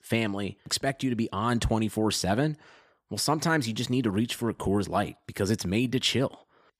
family expect you to be on 24 7. Well, sometimes you just need to reach for a Coors Light because it's made to chill.